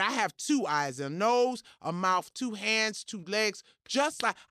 I have two eyes, and a nose, a mouth, two hands, two legs. Just like